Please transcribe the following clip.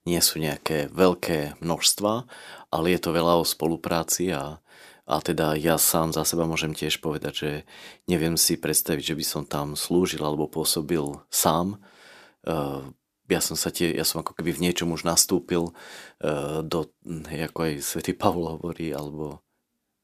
nie sú nejaké veľké množstva, ale je to veľa o spolupráci a, a, teda ja sám za seba môžem tiež povedať, že neviem si predstaviť, že by som tam slúžil alebo pôsobil sám. Ja som, sa tie, ja som ako keby v niečom už nastúpil, do, ako aj Sv. Pavol hovorí, alebo